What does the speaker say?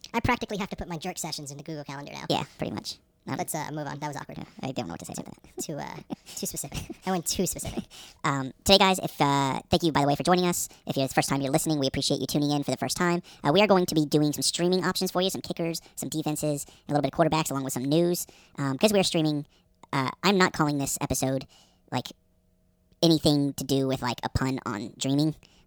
i practically have to put my jerk sessions in the google calendar now yeah pretty much um, Let's uh, move on. That was awkward. Yeah, I don't know what to say too, about that. too uh, too specific. I went too specific. Um, today, guys, If uh, thank you, by the way, for joining us. If it's the first time you're listening, we appreciate you tuning in for the first time. Uh, we are going to be doing some streaming options for you some kickers, some defenses, and a little bit of quarterbacks, along with some news. Because um, we are streaming, uh, I'm not calling this episode like anything to do with like a pun on dreaming